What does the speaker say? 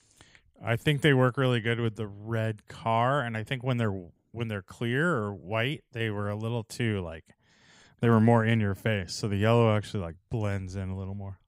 I think they work really good with the red car, and I think when they're when they're clear or white, they were a little too like they were more in your face. So the yellow actually like blends in a little more.